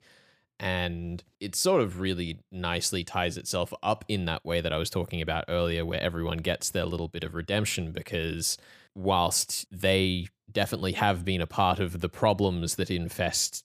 And it sort of really nicely ties itself up in that way that I was talking about earlier, where everyone gets their little bit of redemption because whilst they definitely have been a part of the problems that infest